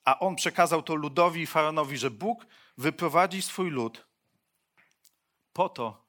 a on przekazał to ludowi i faraonowi, że Bóg wyprowadzi swój lud po to,